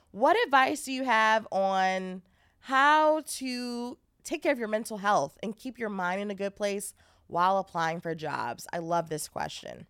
What advice do you have on how to take care of your mental health and keep your mind in a good place while applying for jobs? I love this question